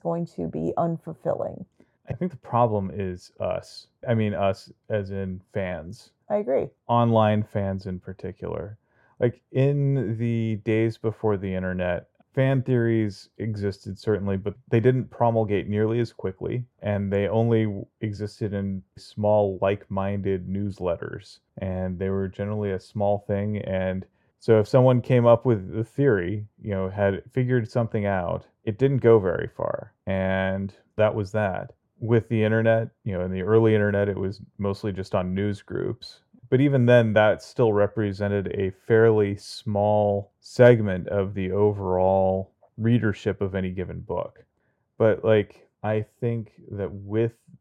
going to be unfulfilling. I think the problem is us. I mean, us as in fans. I agree. Online fans in particular. Like in the days before the internet, fan theories existed certainly, but they didn't promulgate nearly as quickly. And they only existed in small, like minded newsletters. And they were generally a small thing. And so if someone came up with a the theory, you know, had figured something out, it didn't go very far. And that was that. With the internet, you know, in the early internet, it was mostly just on news groups. But even then, that still represented a fairly small segment of the overall readership of any given book. But like, I think that with